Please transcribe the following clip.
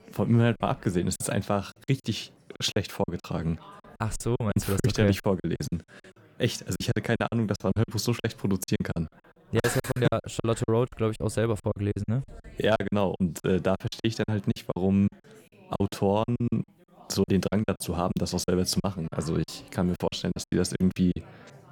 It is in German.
von mir halt mal abgesehen, es ist einfach richtig schlecht vorgetragen. Ach so, meinst Und du das? Und fürchterlich okay. vorgelesen. Echt, also ich hatte keine Ahnung, dass man Hölbus so schlecht produzieren kann. Ja, ist ja von der Charlotte Roach, glaube ich, auch selber vorgelesen, ne? Ja, genau. Und äh, da verstehe ich dann halt nicht, warum Autoren so den Drang dazu haben, das auch selber zu machen. Also ich kann mir vorstellen, dass die das irgendwie,